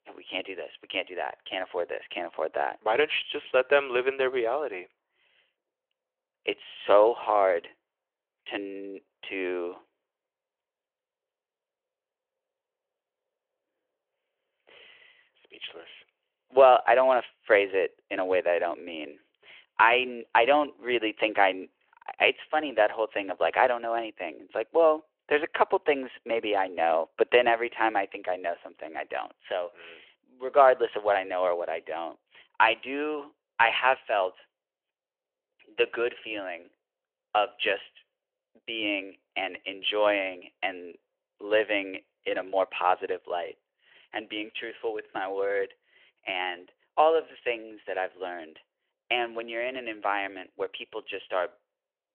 we can't do this we can't do that can't afford this can't afford that why don't you just let them live in their reality it's so hard to to speechless well i don't want to phrase it in a way that i don't mean i, I don't really think i it's funny that whole thing of like, I don't know anything. It's like, well, there's a couple things maybe I know, but then every time I think I know something, I don't. So, mm-hmm. regardless of what I know or what I don't, I do, I have felt the good feeling of just being and enjoying and living in a more positive light and being truthful with my word and all of the things that I've learned. And when you're in an environment where people just are,